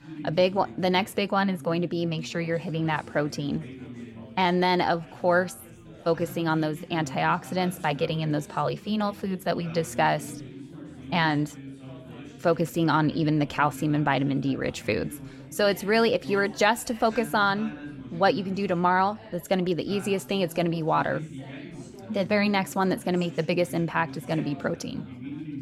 a big one, the next big one is going to be make sure you're hitting that protein and then of course focusing on those antioxidants by getting in those polyphenol foods that we've discussed and focusing on even the calcium and vitamin d rich foods so it's really if you were just to focus on what you can do tomorrow that's going to be the easiest thing it's going to be water the very next one that's going to make the biggest impact is going to be protein